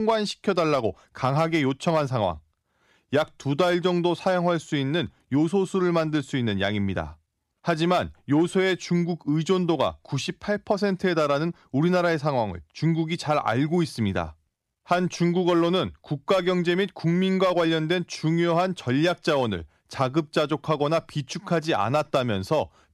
달라고 강하게 요청한 상황. 약두달 정도 사용할 수 있는 요소수를 만들 수 있는 양입니다. 하지만 요소의 중국 의존도가 98%에 달하는 우리나라의 상황을 중국이 잘 알고 있습니다. 한 중국 언론은 국가 경제 및 국민과 관련된 중요한 전략 자원을 자급자족하거나 비축하지 않았다면서